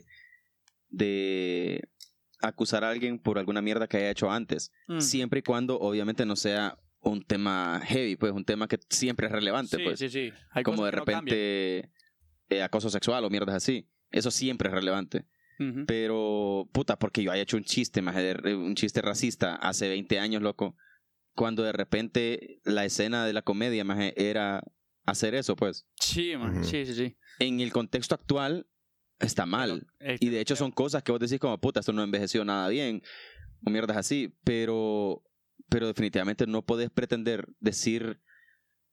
de acusar a alguien por alguna mierda que haya hecho antes mm. siempre y cuando obviamente no sea un tema heavy pues un tema que siempre es relevante sí, pues sí, sí. como de repente no eh, acoso sexual o mierdas así eso siempre es relevante pero, puta, porque yo haya hecho un chiste, maje, un chiste racista hace 20 años, loco, cuando de repente la escena de la comedia maje, era hacer eso, pues. Sí, sí, sí, sí. En el contexto actual, está mal. Pero, y de hecho creo. son cosas que vos decís como, puta, esto no envejeció nada bien, o mierdas así, pero, pero definitivamente no podés pretender decir...